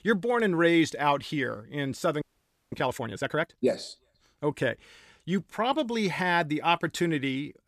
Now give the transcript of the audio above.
you're born and raised out here in Southern California. Is that correct? Yes. Okay. You probably had the opportunity,